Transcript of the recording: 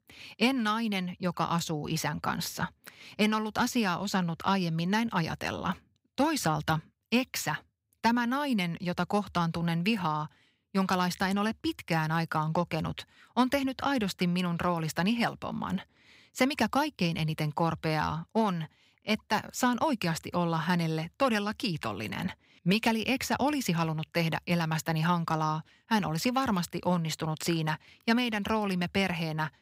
En nainen, joka asuu isän kanssa. En ollut asiaa osannut aiemmin näin ajatella. Toisaalta, eksä, tämä nainen, jota kohtaan tunnen vihaa, jonka en ole pitkään aikaan kokenut, on tehnyt aidosti minun roolistani helpomman. Se mikä kaikkein eniten korpeaa on, että saan oikeasti olla hänelle todella kiitollinen. Mikäli eksä olisi halunnut tehdä elämästäni hankalaa, hän olisi varmasti onnistunut siinä, ja meidän roolimme perheenä,